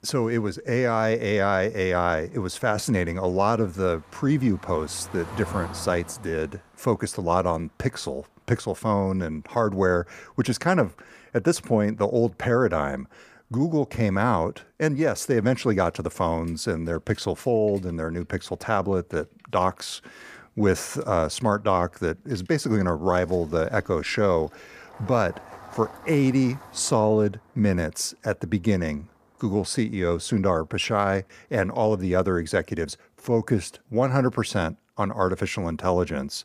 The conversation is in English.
So, it was AI, AI, AI. It was fascinating. A lot of the preview posts that different sites did focused a lot on Pixel, Pixel phone and hardware, which is kind of at this point the old paradigm. Google came out and yes they eventually got to the phones and their Pixel Fold and their new Pixel tablet that docks with a uh, Smart Dock that is basically going to rival the Echo Show but for 80 solid minutes at the beginning Google CEO Sundar Pichai and all of the other executives focused 100% on artificial intelligence